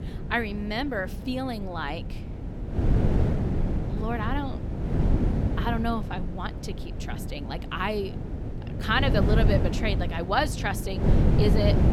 I remember feeling like, Lord, I don't I don't know if I want to keep trusting. Like I kind of a little bit betrayed, like I was trusting. Is it,